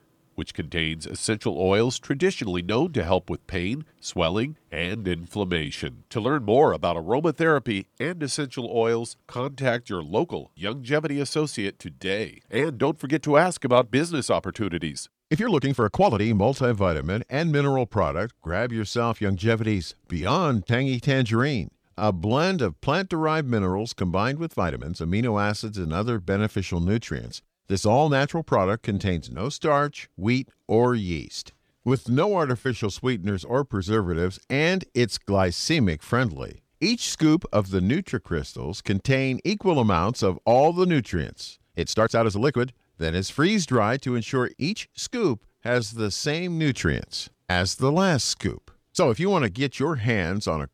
Which contains essential oils traditionally known to help with pain, swelling, and inflammation. To learn more about aromatherapy and essential oils, contact your local longevity associate today. And don't forget to ask about business opportunities. If you're looking for a quality multivitamin and mineral product, grab yourself Longevity's Beyond Tangy Tangerine, a blend of plant derived minerals combined with vitamins, amino acids, and other beneficial nutrients. This all-natural product contains no starch, wheat, or yeast, with no artificial sweeteners or preservatives, and it's glycemic friendly. Each scoop of the NutriCrystals contains equal amounts of all the nutrients. It starts out as a liquid, then is freeze-dried to ensure each scoop has the same nutrients as the last scoop. So, if you want to get your hands on a